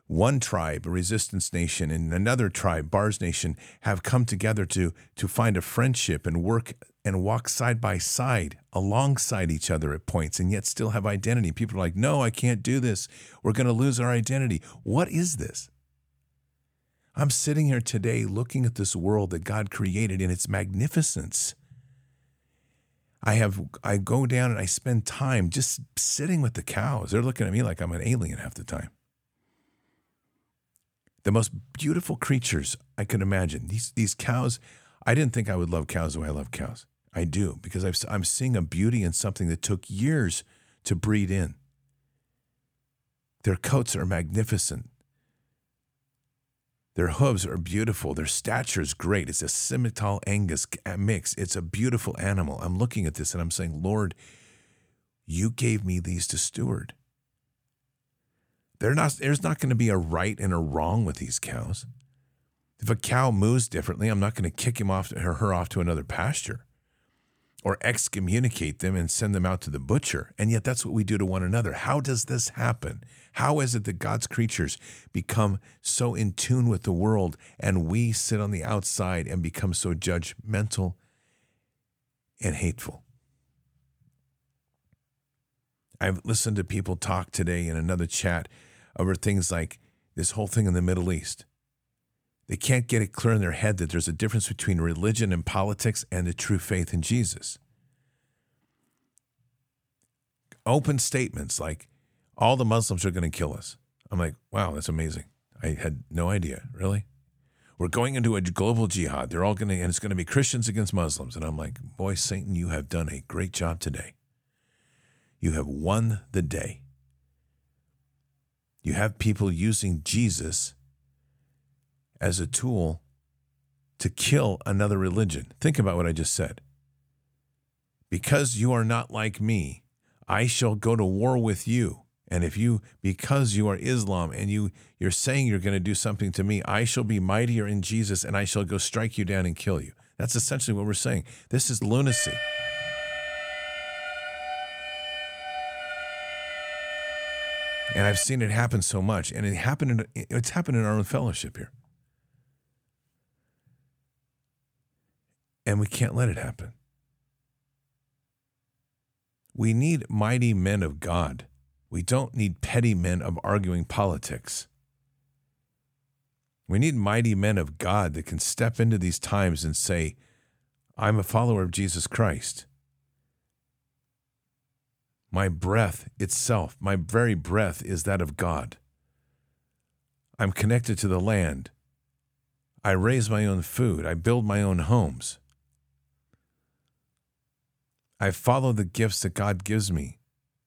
one tribe, a resistance nation, and another tribe, Bars Nation, have come together to, to find a friendship and work and walk side by side alongside each other at points and yet still have identity. People are like, no, I can't do this. We're going to lose our identity. What is this? I'm sitting here today, looking at this world that God created in its magnificence. I have I go down and I spend time just sitting with the cows. They're looking at me like I'm an alien half the time. The most beautiful creatures I could imagine these these cows. I didn't think I would love cows the way I love cows. I do because I've, I'm seeing a beauty in something that took years to breed in. Their coats are magnificent. Their hooves are beautiful. Their stature is great. It's a scimitar Angus mix. It's a beautiful animal. I'm looking at this and I'm saying, Lord, you gave me these to steward. Not, there's not going to be a right and a wrong with these cows. If a cow moves differently, I'm not going to kick him off or her off to another pasture. Or excommunicate them and send them out to the butcher. And yet, that's what we do to one another. How does this happen? How is it that God's creatures become so in tune with the world and we sit on the outside and become so judgmental and hateful? I've listened to people talk today in another chat over things like this whole thing in the Middle East. They can't get it clear in their head that there's a difference between religion and politics and the true faith in Jesus. Open statements like, all the Muslims are going to kill us. I'm like, wow, that's amazing. I had no idea. Really? We're going into a global jihad. They're all going to, and it's going to be Christians against Muslims. And I'm like, boy, Satan, you have done a great job today. You have won the day. You have people using Jesus. As a tool to kill another religion. Think about what I just said. Because you are not like me, I shall go to war with you. And if you, because you are Islam and you you're saying you're going to do something to me, I shall be mightier in Jesus and I shall go strike you down and kill you. That's essentially what we're saying. This is lunacy. And I've seen it happen so much. And it happened, in, it's happened in our own fellowship here. And we can't let it happen. We need mighty men of God. We don't need petty men of arguing politics. We need mighty men of God that can step into these times and say, I'm a follower of Jesus Christ. My breath itself, my very breath, is that of God. I'm connected to the land. I raise my own food, I build my own homes. I follow the gifts that God gives me,